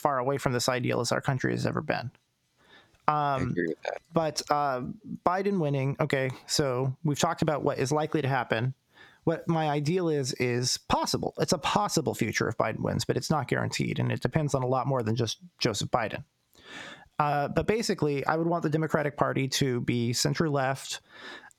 far away from this ideal as our country has ever been. Um, I agree with that. But uh, Biden winning, okay. So we've talked about what is likely to happen. What my ideal is is possible. It's a possible future if Biden wins, but it's not guaranteed, and it depends on a lot more than just Joseph Biden. Uh, but basically, I would want the Democratic Party to be center left.